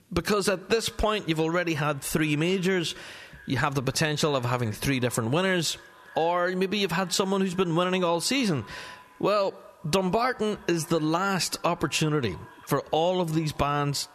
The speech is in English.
Because at this point, you've already had three majors, you have the potential of having three different winners, or maybe you've had someone who's been winning all season. Well, Dumbarton is the last opportunity for all of these bands